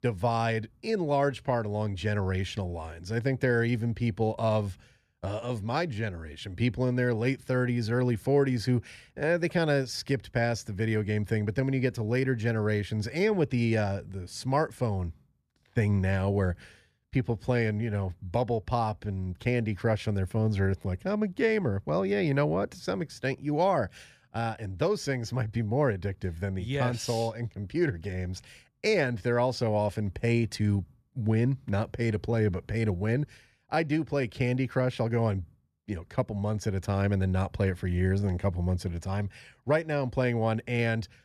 Divide in large part along generational lines. I think there are even people of uh, of my generation, people in their late 30s, early 40s, who eh, they kind of skipped past the video game thing. But then when you get to later generations, and with the uh, the smartphone thing now, where people playing you know Bubble Pop and Candy Crush on their phones are like, I'm a gamer. Well, yeah, you know what? To some extent, you are. Uh, and those things might be more addictive than the yes. console and computer games. And they're also often pay to win, not pay to play, but pay to win. I do play Candy Crush. I'll go on you know a couple months at a time and then not play it for years and then a couple months at a time. Right now I'm playing one and